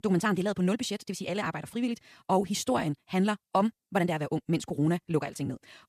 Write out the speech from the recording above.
dokumentaren. Det er lavet på nul budget, det vil sige, alle arbejder frivilligt. Og historien handler om, hvordan det er at være ung, mens corona lukker alting ned.